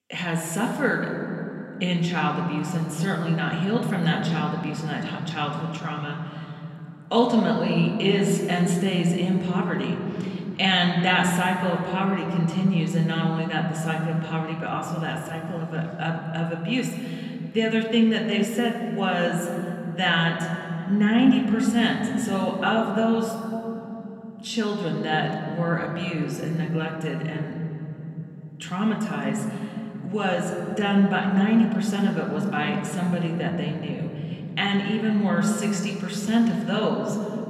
has suffered in child abuse and certainly not healed from that child abuse and that childhood trauma ultimately is and stays in poverty and that cycle of poverty continues and not only that the cycle of poverty but also that cycle of of, of abuse the other thing that they said was that 90% so of those Children that were abused and neglected and traumatized was done by 90% of it was by somebody that they knew. And even more, 60% of those